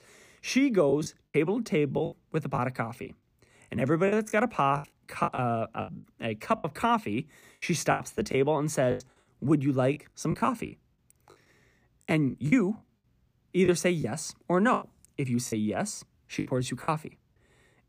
she goes table to table with a pot of coffee, and everybody that's got a pot. Uh, a, a cup of coffee, she stops the table and says, would you like some coffee? And you either say yes or no. If you say yes, she pours you coffee.